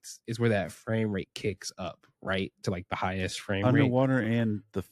Is where that frame rate kicks up, right to like the highest frame underwater rate. underwater and the